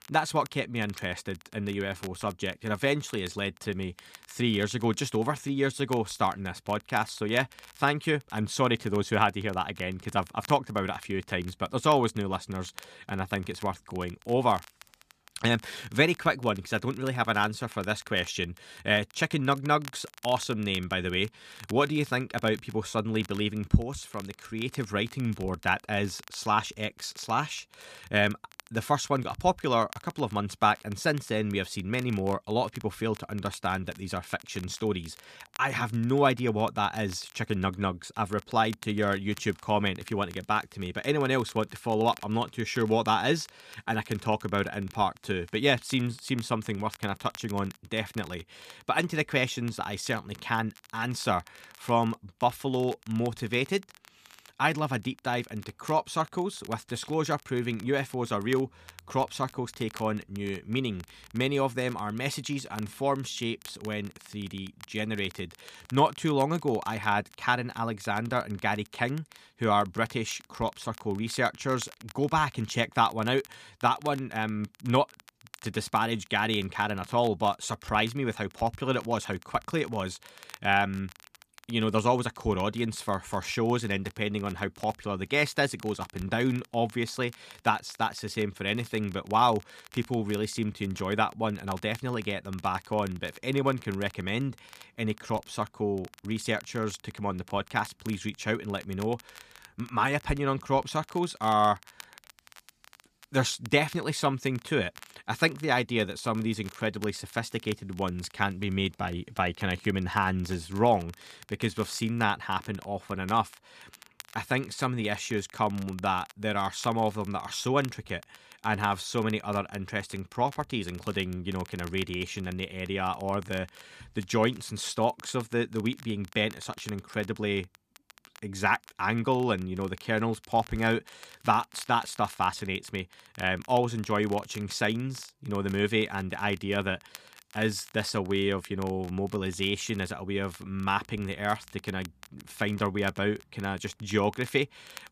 that's what kept me interested in the UFO subject. and eventually has led to me three years ago, just over three years ago, starting this podcast. So, yeah, thank you. And sorry to those who had to hear that again, because I've, I've talked about it a few times, but there's always new listeners, and I think it's worth going over. Um, very quick one, because I don't really have an answer for this question. Uh, Chicken Nug Nugs, awesome name, by the way. What do you think about people suddenly believing posts from the creative writing board that is slash x slash? Um, the first one got popular a couple of months back, and since then, we have seen many more. A lot of people fail to understand that these are fiction stories. I have no idea what that is, Chicken Nug Nugs. I've replied to your YouTube comment if you want to get back to me. But anyone else want to follow up? I'm not too sure what that is, and I can talk about it in part two. But yeah, seems seems something worth kind of touching on, definitely. But into the questions that I certainly can answer from Buffalo Motivated. I'd love a deep dive into crop circles with disclosure proving UFOs are real. Crop circles take on new meaning. Many of them are messages and form shapes when 3D generated. Not too long ago, I had Karen Alexander and Gary King, who are British crop circle researchers. Go back and check that one out. That one, um, not to disparage Gary and Karen at all, but surprised me with how popular it was, how quickly it was. Um... You know, there's always a core audience for for shows, and then depending on how popular the guest is, it goes up and down, obviously. That's that's the same for anything. But wow, people really seem to enjoy that one, and I'll definitely get them back on. But if anyone can recommend any crop circle researchers to come on the podcast, please reach out and let me know. My opinion on crop circles are there's definitely something to it. I think the idea that some of these incredibly sophisticated ones can't be made by by kind of human hands is wrong, because we've seen that happen often enough. I think some of the issues come that there are some of them that are so intricate and have so many other interesting properties, including you know kind of radiation in the area or the the joints and stocks of the the wheat being bent at such an incredibly exact angle and you know the kernels popping out. That's that stuff fascinates me. Um always enjoy watching signs, you know, the movie and the idea that is this a way of, you know, mobilisation? Is it a way of mapping the earth to kinda find our way about kinda just geography?